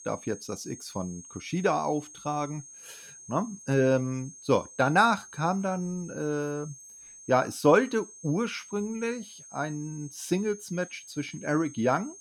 darf jetzt das X von Kushida auftragen. Ne? Ähm, so, danach kam dann, äh, ja, es sollte ursprünglich ein Singles-Match zwischen Eric Young,